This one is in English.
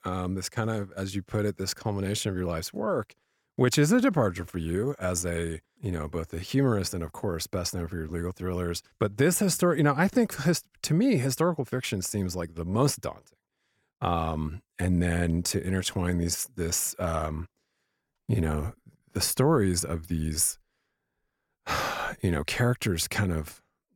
Um, this kind of as you put it, this culmination of your life's work which is a departure for you as a you know both a humorist and of course best known for your legal thrillers but this historic, you know i think his, to me historical fiction seems like the most daunting um, and then to intertwine these this um, you know the stories of these you know characters kind of